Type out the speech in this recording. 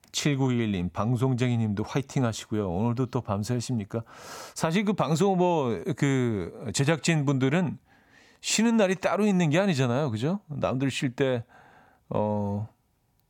아, 791님, 방송쟁이님도 화이팅 하시고요. 오늘도 또 밤새 하십니까? 사실 그 방송 뭐, 그 제작진 분들은 쉬는 날이 따로 있는 게 아니잖아요. 그죠? 남들 쉴때 어,